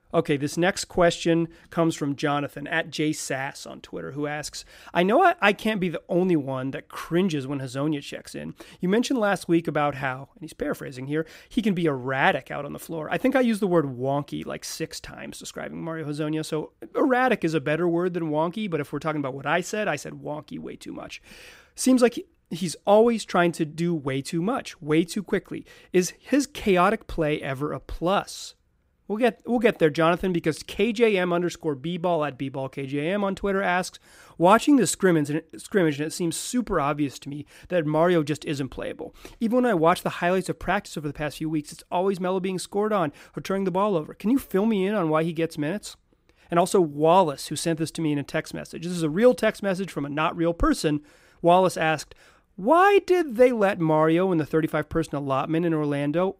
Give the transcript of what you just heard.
Okay, this next question comes from Jonathan at J Sass on Twitter who asks, "I know I can't be the only one that cringes when Hazonia checks in. You mentioned last week about how, and he's paraphrasing here, he can be erratic out on the floor. I think I used the word wonky like 6 times describing Mario Hazonia. So erratic is a better word than wonky, but if we're talking about what I said, I said wonky way too much. Seems like he's always trying to do way too much, way too quickly. Is his chaotic play ever a plus?" We'll get, we'll get there, Jonathan, because KJM underscore B ball at B ball KJM on Twitter asks, Watching the scrimmage, and it seems super obvious to me that Mario just isn't playable. Even when I watch the highlights of practice over the past few weeks, it's always Melo being scored on or turning the ball over. Can you fill me in on why he gets minutes? And also, Wallace, who sent this to me in a text message, this is a real text message from a not real person. Wallace asked, Why did they let Mario in the 35 person allotment in Orlando